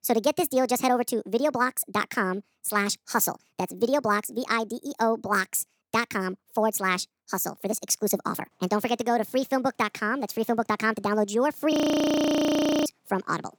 So, to get this deal, just head over to VideoBlocks.com/hustle. That's VideoBlocks, V-I-D-E-O, blocks, V-I-D-E-O Blocks.com/forward/slash. Hustle for this exclusive offer. And don't forget to go to freefilmbook.com. That's freefilmbook.com to download your free audiobooks from Audible.